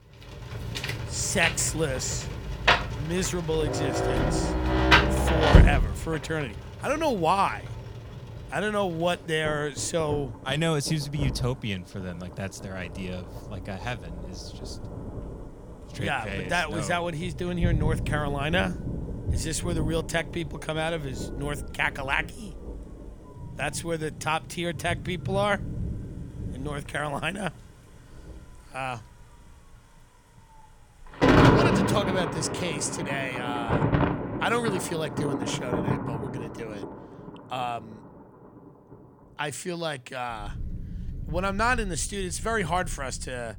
sexless, miserable existence forever for eternity i don't know why i don't know what they're so i know it seems to be utopian for them like that's their idea of like a heaven is just straight yeah K's. but that was no. that what he's doing here in north carolina is this where the real tech people come out of is north kakalaki that's where the top tier tech people are in north carolina ah uh, I wanted to talk about this case today. Uh, I don't really feel like doing this show today, but we're gonna do it. Um, I feel like uh, when I'm not in the studio, it's very hard for us to